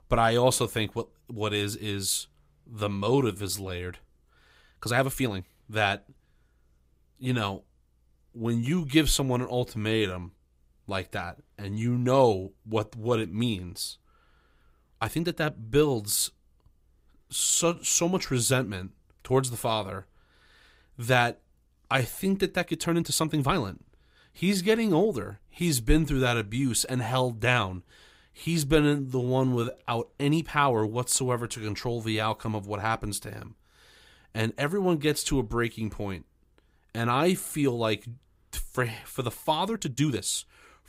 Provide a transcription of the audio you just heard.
but I also think what what is is the motive is layered because I have a feeling that you know when you give someone an ultimatum, like that and you know what what it means i think that that builds so, so much resentment towards the father that i think that that could turn into something violent he's getting older he's been through that abuse and held down he's been the one without any power whatsoever to control the outcome of what happens to him and everyone gets to a breaking point and i feel like for For the father to do this